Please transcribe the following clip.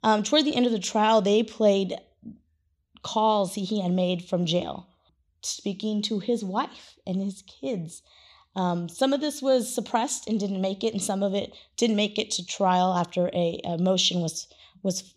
um, toward the end of the trial they played calls he had made from jail speaking to his wife and his kids um, some of this was suppressed and didn't make it and some of it didn't make it to trial after a, a motion was was